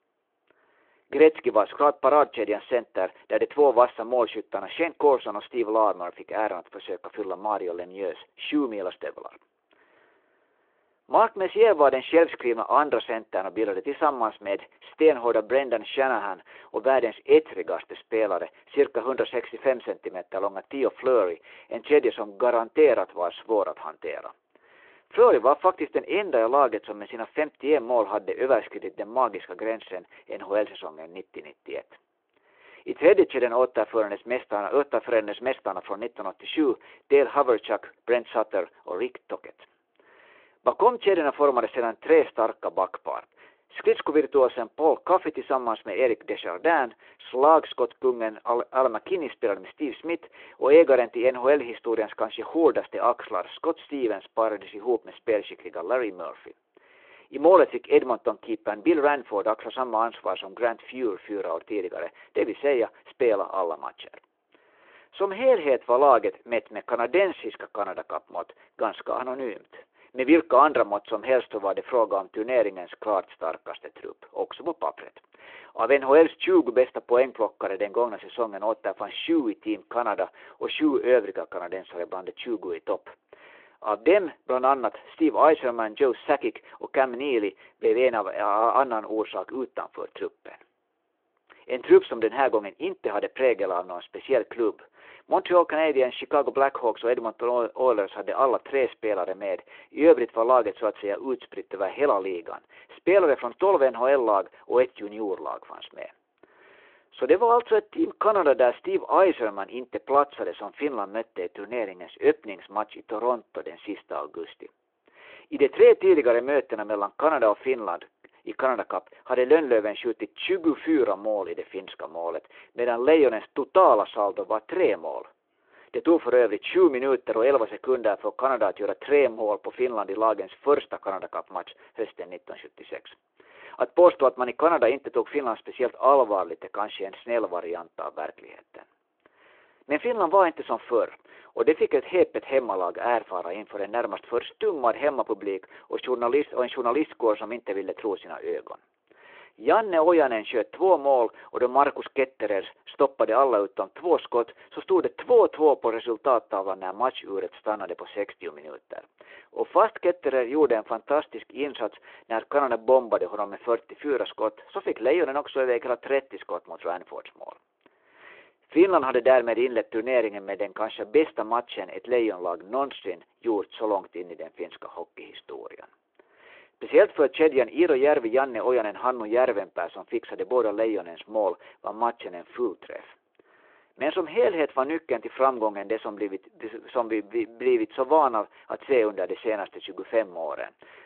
Gretzky var såklart paradkedjans center, där de två vassa målskyttarna Shane Coulson och Steve Larmer fick äran att försöka fylla Mario Lemieux sjumilastövlar. Mark Messier var den självskrivna andra centern och bildade tillsammans med stenhårda Brendan Shanahan och världens ättrigaste spelare cirka 165 cm långa Theo Fleury, en kedja som garanterat var svår att hantera. Flöry var faktiskt den enda i laget som med sina 51 mål hade överskridit den magiska gränsen NHL-säsongen 1991. 91 I tredje kedjan återförändrades mästarna från 1987 Dale Hoverchuck, Brent Sutter och Rick Tocket. Wacom-kedjorna formade sedan tre starka backpar. skridsko Paul Coffey tillsammans med Eric Desjardins, slagskottkungen Al, Al McKinney spelar med Steve Smith, och ägaren i NHL-historiens kanske hårdaste axlar, Scott Stevens, parades ihop med spelskickliga Larry Murphy. I målet fick Edmonton-keepern Bill Ranford axla samma ansvar som Grant Fuehl fyra år tidigare, det vill säga spela alla matcher. Som helhet var laget, mätt med kanadensiska Canada ganska anonymt. Med vilka andra mått som helst så var det fråga om turneringens klart starkaste trupp. också på pappret. Av NHLs 20 bästa poängplockare den gångna säsongen åtta fanns sju i Team Kanada och sju övriga kanadensare bland de 20 i topp. Av dem, bland annat Steve Eisenman, Joe Sakic och Cam Neely, blev en av annan orsak utanför truppen. En trupp som den här gången inte hade prägel av någon speciell klubb. Montreal Canadiens, Chicago Blackhawks och Edmonton Oilers hade alla tre spelare med. I övrigt var laget så att säga utspritt över hela ligan. Spelare från 12 NHL-lag och ett juniorlag fanns med. Så det var alltså ett Team Kanada där Steve Eiserman inte platsade som Finland mötte i turneringens öppningsmatch i Toronto den sista augusti. I de tre tidigare mötena mellan Kanada och Finland i Canada Cup hade Lönnlöven skjutit 24 mål i det finska målet, medan Lejonens totala saldo var tre mål. Det tog för övrigt sju minuter och elva sekunder för Kanada att göra tre mål på Finland i lagens första Canada Cup-match hösten 1976. Att påstå att man i Kanada inte tog Finland speciellt allvarligt är kanske en snäll variant av verkligheten. Men Finland var inte som förr och det fick ett hepet hemmalag erfara inför en närmast förstummad hemmapublik och, journalist- och en journalistkår som inte ville tro sina ögon. Janne Ojanen sköt två mål och då Marcus Ketterer stoppade alla utom två skott så stod det 2-2 på resultattavlan när matchuret stannade på 60 minuter. Och fast Ketterer gjorde en fantastisk insats när Kanada bombade honom med 44 skott så fick Lejonen också i 30 skott mot Ranfords mål. Finland hade därmed inlett turneringen med den kanske bästa matchen ett lejonlag någonsin gjort så långt in i den finska hockeyhistorien. Speciellt för kedjan Iiro Järvi, Janne Ojanen, Hannu Järvenpää som fixade båda lejonens mål var matchen en fullträff. Men som helhet var nyckeln till framgången det som, blivit, som vi blivit så vana att se under de senaste 25 åren.